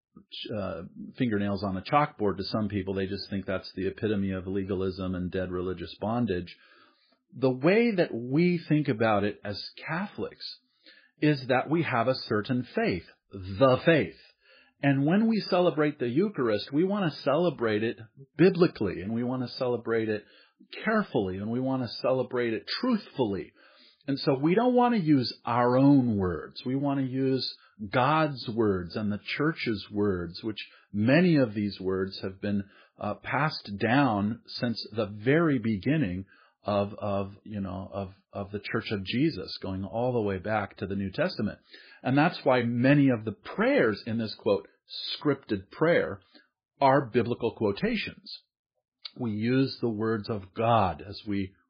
Uh, fingernails on a chalkboard to some people. They just think that's the epitome of legalism and dead religious bondage. The way that we think about it as Catholics is that we have a certain faith, the faith. And when we celebrate the Eucharist, we want to celebrate it biblically and we want to celebrate it carefully and we want to celebrate it truthfully. And so we don't want to use our own words. We want to use God's words and the church's words, which many of these words have been, uh, passed down since the very beginning of, of, you know, of, of the church of Jesus going all the way back to the New Testament. And that's why many of the prayers in this quote, scripted prayer are biblical quotations. We use the words of God as we